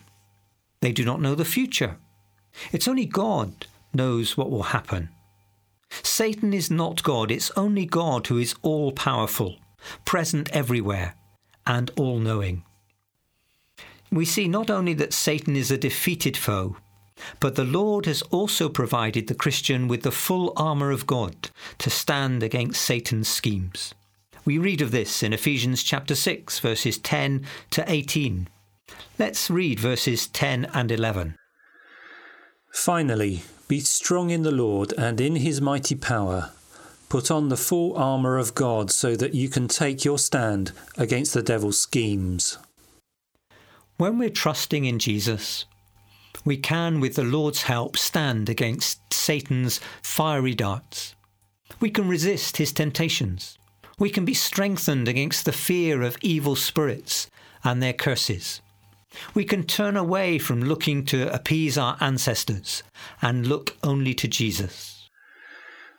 They do not know the future. It's only God knows what will happen. Satan is not God, it's only God who is all powerful, present everywhere, and all knowing. We see not only that Satan is a defeated foe but the Lord has also provided the Christian with the full armor of God to stand against Satan's schemes. We read of this in Ephesians chapter 6 verses 10 to 18. Let's read verses 10 and 11. Finally be strong in the Lord and in his mighty power put on the full armor of God so that you can take your stand against the devil's schemes. When we're trusting in Jesus, we can, with the Lord's help, stand against Satan's fiery darts. We can resist his temptations. We can be strengthened against the fear of evil spirits and their curses. We can turn away from looking to appease our ancestors and look only to Jesus.